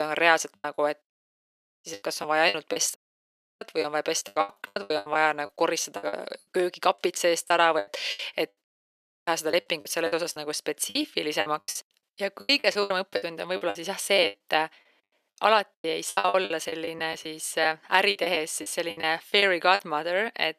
on reaalselt nagu , et sassis , et kas on vaja ainult pesta põrandat või on vaja pesta ka aknad või on vaja nagu koristada ka köögikapid seest ära või et . et teha seda lepingut selles osas nagu spetsiifilisemaks . ja kõige suurem õppetund on võib-olla siis jah , see , et  alati ei saa olla selline siis äri tehes siis selline fairy godmother ,